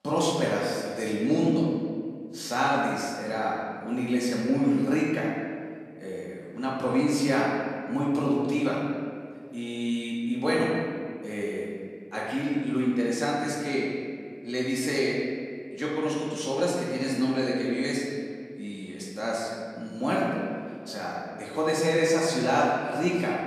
prósperas del mundo. Sardis era una iglesia muy rica, eh, una provincia muy productiva. Y, y bueno, eh, aquí lo interesante es que le dice: Yo conozco tus obras, que tienes nombre de que vives y estás muerto. O sea, dejó de ser esa ciudad rica,